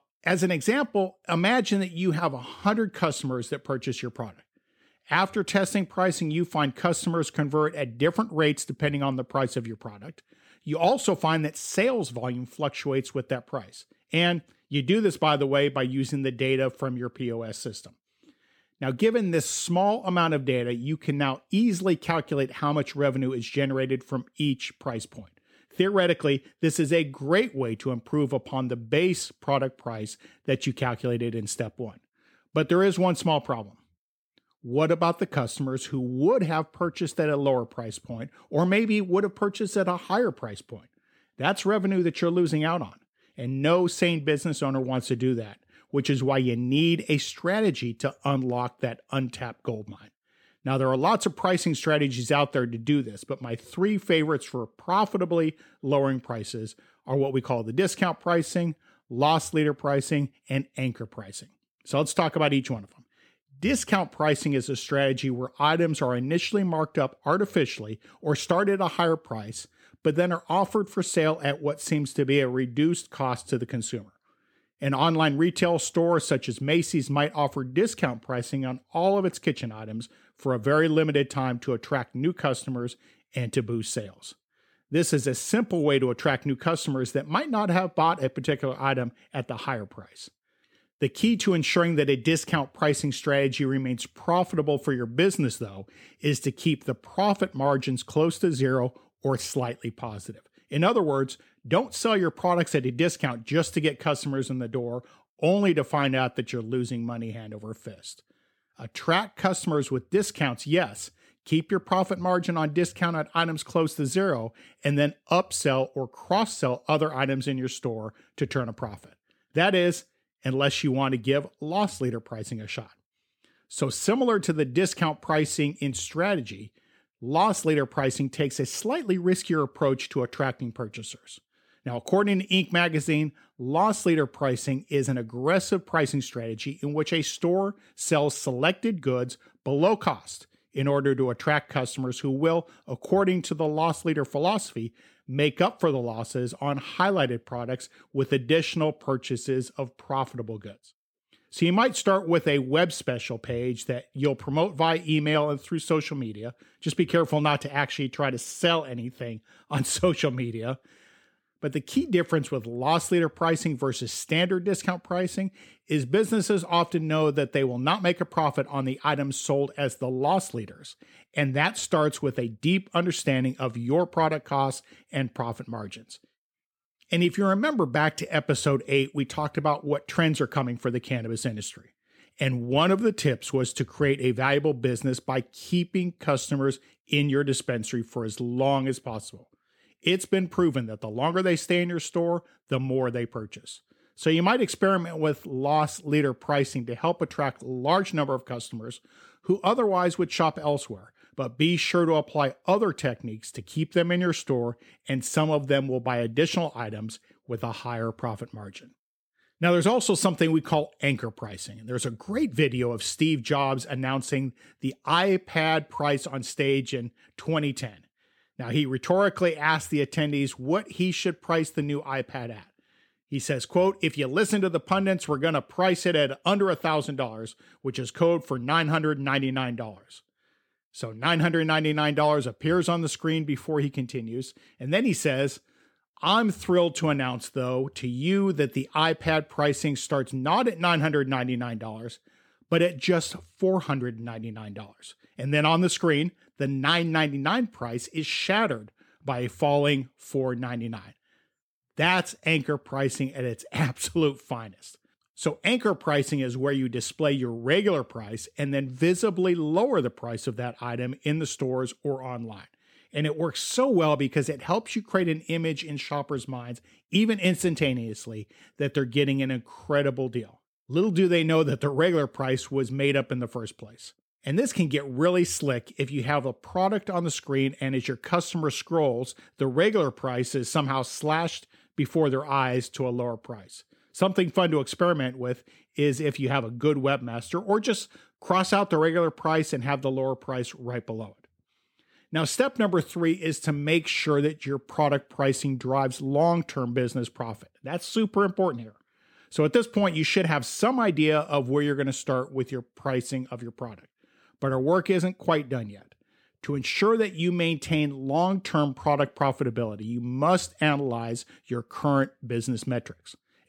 as an example, imagine that you have a hundred customers that purchase your product. After testing pricing, you find customers convert at different rates depending on the price of your product. You also find that sales volume fluctuates with that price. And you do this, by the way, by using the data from your POS system. Now, given this small amount of data, you can now easily calculate how much revenue is generated from each price point. Theoretically, this is a great way to improve upon the base product price that you calculated in step one. But there is one small problem. What about the customers who would have purchased at a lower price point or maybe would have purchased at a higher price point? That's revenue that you're losing out on. And no sane business owner wants to do that, which is why you need a strategy to unlock that untapped gold mine. Now there are lots of pricing strategies out there to do this, but my 3 favorites for profitably lowering prices are what we call the discount pricing, loss leader pricing, and anchor pricing. So let's talk about each one of them. Discount pricing is a strategy where items are initially marked up artificially or start at a higher price, but then are offered for sale at what seems to be a reduced cost to the consumer. An online retail store such as Macy's might offer discount pricing on all of its kitchen items for a very limited time to attract new customers and to boost sales. This is a simple way to attract new customers that might not have bought a particular item at the higher price. The key to ensuring that a discount pricing strategy remains profitable for your business, though, is to keep the profit margins close to zero or slightly positive. In other words, don't sell your products at a discount just to get customers in the door, only to find out that you're losing money hand over fist. Attract customers with discounts, yes. Keep your profit margin on discounted items close to zero, and then upsell or cross sell other items in your store to turn a profit. That is, unless you want to give loss leader pricing a shot. So similar to the discount pricing in strategy, loss leader pricing takes a slightly riskier approach to attracting purchasers. Now according to Inc. magazine, loss leader pricing is an aggressive pricing strategy in which a store sells selected goods below cost in order to attract customers who will, according to the loss leader philosophy, Make up for the losses on highlighted products with additional purchases of profitable goods. So, you might start with a web special page that you'll promote via email and through social media. Just be careful not to actually try to sell anything on social media. But the key difference with loss leader pricing versus standard discount pricing is businesses often know that they will not make a profit on the items sold as the loss leaders. And that starts with a deep understanding of your product costs and profit margins. And if you remember back to episode eight, we talked about what trends are coming for the cannabis industry. And one of the tips was to create a valuable business by keeping customers in your dispensary for as long as possible. It's been proven that the longer they stay in your store, the more they purchase. So you might experiment with loss leader pricing to help attract a large number of customers who otherwise would shop elsewhere. But be sure to apply other techniques to keep them in your store, and some of them will buy additional items with a higher profit margin. Now, there's also something we call anchor pricing. And there's a great video of Steve Jobs announcing the iPad price on stage in 2010 now he rhetorically asked the attendees what he should price the new iPad at he says quote if you listen to the pundits we're going to price it at under $1000 which is code for $999 so $999 appears on the screen before he continues and then he says i'm thrilled to announce though to you that the iPad pricing starts not at $999 but at just $499 and then on the screen the 9.99 price is shattered by a falling $499. That's anchor pricing at its absolute finest. So anchor pricing is where you display your regular price and then visibly lower the price of that item in the stores or online. And it works so well because it helps you create an image in shoppers' minds even instantaneously that they're getting an incredible deal. Little do they know that the regular price was made up in the first place. And this can get really slick if you have a product on the screen and as your customer scrolls, the regular price is somehow slashed before their eyes to a lower price. Something fun to experiment with is if you have a good webmaster or just cross out the regular price and have the lower price right below it. Now, step number three is to make sure that your product pricing drives long term business profit. That's super important here. So at this point, you should have some idea of where you're going to start with your pricing of your product. But our work isn't quite done yet. To ensure that you maintain long term product profitability, you must analyze your current business metrics,